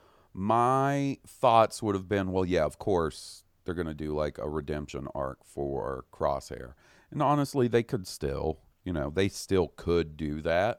my thoughts would have been, well, yeah, of course they're going to do like a redemption arc for Crosshair. And honestly, they could still you know they still could do that